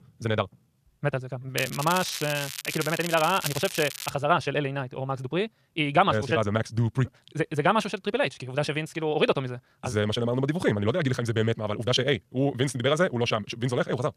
זה נהדר. מת על זה גם. ממש, כאילו באמת אין לי מילה רעה, אני חושב שהחזרה של LA נייט או מקס דו פרי, היא גם משהו סליחה, של... סליחה, זה מקס דו פרי. זה גם משהו של טריפל אייץ', כי העובדה שווינס כאילו הוריד אותו מזה. זה מה שנאמר לנו בדיווחים, אני לא יודע להגיד לך אם זה באמת מה, אבל עובדה ש... היי, הוא, וינס דיבר על זה, הוא לא שם. וינס הולך, היי, הוא חזר.